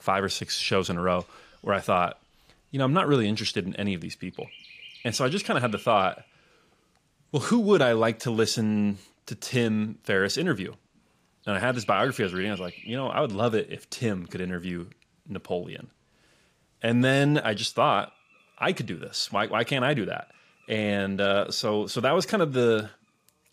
five or six shows in a row where I thought, you know, I'm not really interested in any of these people, and so I just kind of had the thought, well, who would I like to listen to Tim Ferriss interview? And I had this biography I was reading. I was like, you know, I would love it if Tim could interview Napoleon, and then I just thought, I could do this. Why why can't I do that? And uh, so so that was kind of the.